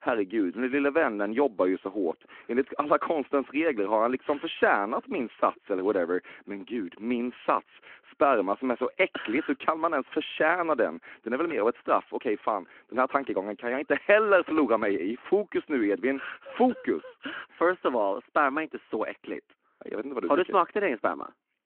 Herregud, lilla vän, den lille vännen jobbar ju så hårt. Enligt alla konstens regler har han liksom förtjänat min sats eller whatever. Men gud, min sats, sperma som är så äckligt, hur kan man ens förtjäna den? Den är väl mer av ett straff. Okej, fan, den här tankegången kan jag inte heller förlora mig i. Fokus nu Edvin, fokus! First of all, sperma är inte så äckligt. Jag vet inte vad du har tycker. du smakat det egen sperma?